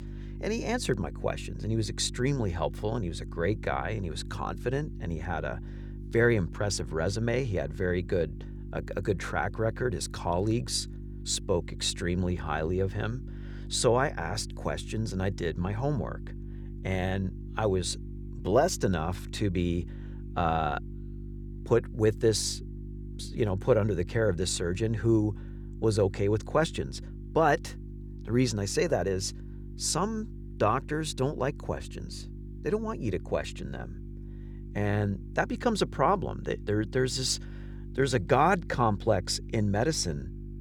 and he answered my questions and he was extremely helpful and he was a great guy and he was confident and he had a very impressive resume. He had very good a good track record. His colleagues spoke extremely highly of him. So I asked questions and I did my homework, and I was blessed enough to be uh, put with this, you know, put under the care of this surgeon who was okay with questions. But the reason I say that is some doctors don't like questions. They don't want you to question them. And that becomes a problem. There's this, there's a god complex in medicine